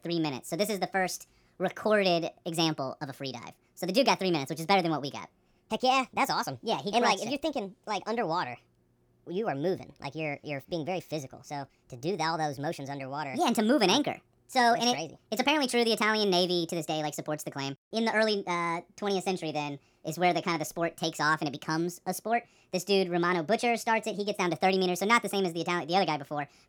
three minutes so this is the first recorded example of a free dive so the dude got three minutes which is better than what we got heck yeah that's awesome yeah he and like it. if you're thinking like underwater you are moving like you're you're being very physical so to do the, all those motions underwater yeah and to move an anchor so it's and it crazy. it's apparently true. The Italian Navy to this day like supports the claim. In the early twentieth uh, century, then is where the kind of the sport takes off and it becomes a sport. This dude Romano Butcher starts it. He gets down to thirty meters, so not the same as the Italian the other guy before.